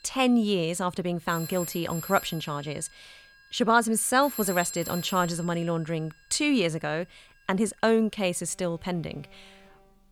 10 years after being found guilty on corruption charges. Shabazz himself was arrested on charges of money laundering two years ago. And his own case is still pending.